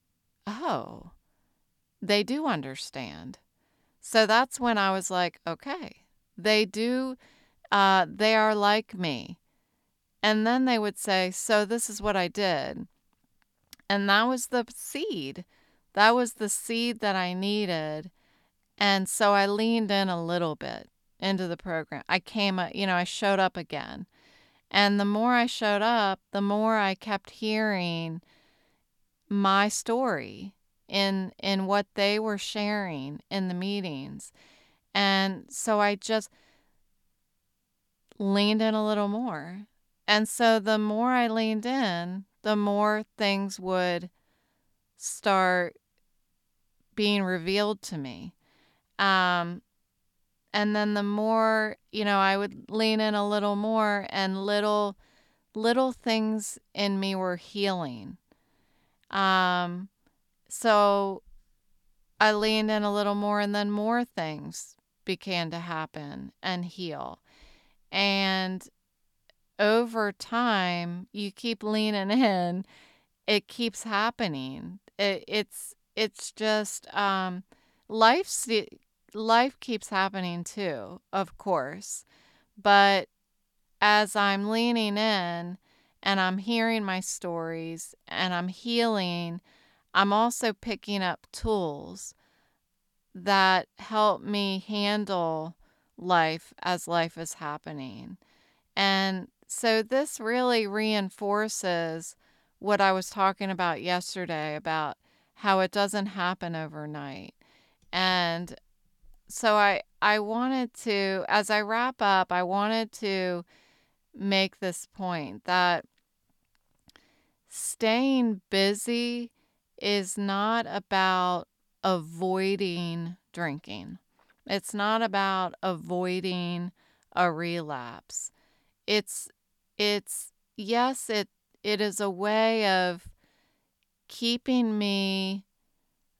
oh, they do understand. So that's when I was like, okay, they do, uh, they are like me. And then they would say, so this is what I did. And that was the seed. That was the seed that I needed. And so I leaned in a little bit into the program i came you know i showed up again and the more i showed up the more i kept hearing my story in in what they were sharing in the meetings and so i just leaned in a little more and so the more i leaned in the more things would start being revealed to me um and then the more you know i would lean in a little more and little little things in me were healing um so i leaned in a little more and then more things began to happen and heal and over time you keep leaning in it keeps happening it, it's it's just um life's life keeps happening too of course but as i'm leaning in and i'm hearing my stories and i'm healing i'm also picking up tools that help me handle life as life is happening and so this really reinforces what i was talking about yesterday about how it doesn't happen overnight and so I, I wanted to as I wrap up, I wanted to make this point that staying busy is not about avoiding drinking. It's not about avoiding a relapse. It's it's yes, it it is a way of keeping me